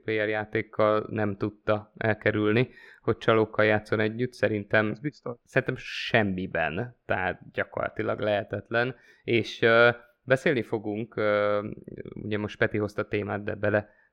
játékkal, nem tudta elkerülni, hogy csalókkal játszon együtt. Szerintem, Ez biztos. szerintem semmiben, tehát gyakorlatilag lehetetlen. És uh, beszélni fogunk, uh, ugye most Peti hozta témát, de bele